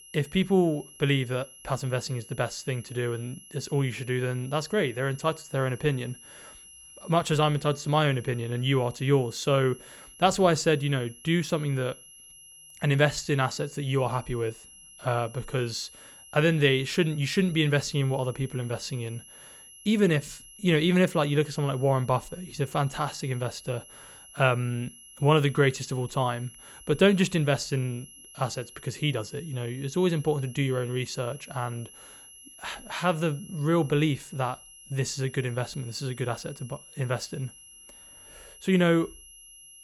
if people believe that passive investing is the best thing to do and it's all you should do, then that's great. They're entitled to their own opinion, much as I'm entitled to my own opinion, and you are to yours. So that's why I said, you know, do something that and invest in assets that you are happy with. Uh, because and then they shouldn't. You shouldn't be investing in what other people are investing in, even if you know, even if like you look at someone like Warren Buffett. He's a fantastic investor, um, one of the greatest of all time. But don't just invest in assets because he does it. You know, it's always important to do your own research and have the real belief that this is a good investment. This is a good asset to invest in. So you know,